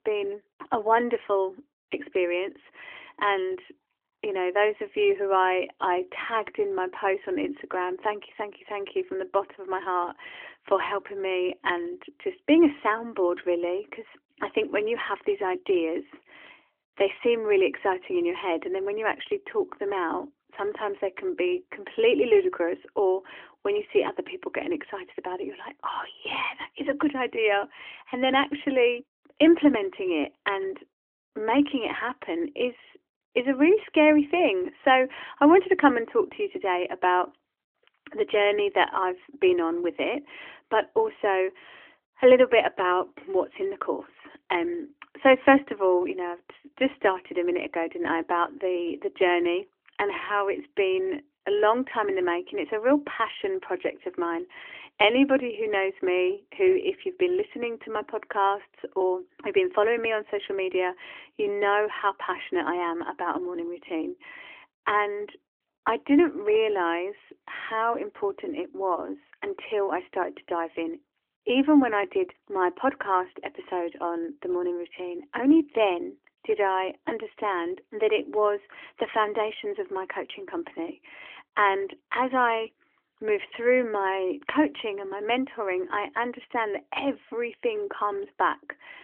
been a wonderful experience. And you know, those of you who I I tagged in my post on Instagram, thank you, thank you, thank you from the bottom of my heart for helping me and just being a soundboard really, because I think when you have these ideas, they seem really exciting in your head. And then when you actually talk them out, sometimes they can be completely ludicrous or when you see other people getting excited about it, you're like, Oh yeah, that is a good idea and then actually implementing it and making it happen is is a really scary thing. So I wanted to come and talk to you today about the journey that I've been on with it, but also a little bit about what's in the course. Um. So first of all, you know, I just started a minute ago, didn't I, about the the journey and how it's been. A long time in the making. It's a real passion project of mine. Anybody who knows me, who if you've been listening to my podcasts or you've been following me on social media, you know how passionate I am about a morning routine. And I didn't realize how important it was until I started to dive in. Even when I did my podcast episode on the morning routine, only then did I understand that it was the foundations of my coaching company. And as I move through my coaching and my mentoring, I understand that everything comes back